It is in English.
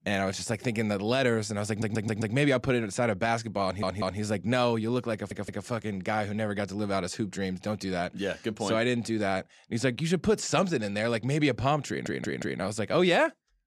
and I was just like thinking the letters, and I was like maybe I'll put it inside a basketball. And he's like, No, you look like a fucking guy who never got to live out his hoop dreams. Don't do that. Yeah, good point. So I didn't do that. And He's like, You should put something in there, like maybe a palm tree. And I was like, Oh yeah,